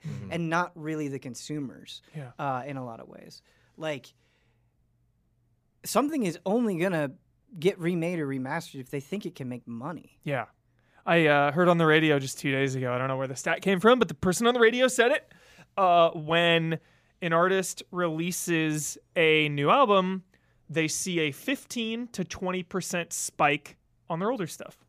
and not really the consumers. Yeah. Uh, in a lot of ways, like something is only gonna get remade or remastered if they think it can make money. Yeah, I uh, heard on the radio just two days ago. I don't know where the stat came from, but the person on the radio said it. Uh, when an artist releases a new album, they see a fifteen to twenty percent spike on their older stuff.